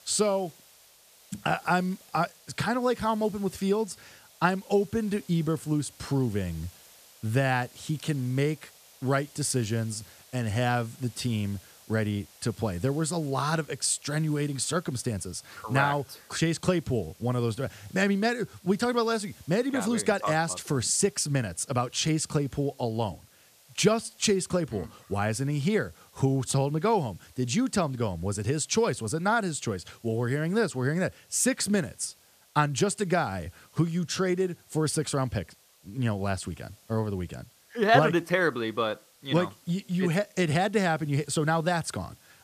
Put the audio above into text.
So I, I'm I, it's kind of like how I'm open with Fields. I'm open to Eberflus proving. That he can make right decisions and have the team ready to play. There was a lot of extenuating circumstances. Correct. Now, Chase Claypool, one of those I mean, Maddie, we talked about last week. Maddie Defaloose yeah, got asked muscle. for six minutes about Chase Claypool alone. Just Chase Claypool. Mm-hmm. Why isn't he here? Who told him to go home? Did you tell him to go home? Was it his choice? Was it not his choice? Well, we're hearing this, we're hearing that. Six minutes on just a guy who you traded for a six round pick you know last weekend or over the weekend it happened it like, terribly but you know like you, you it, ha- it had to happen you ha- so now that's gone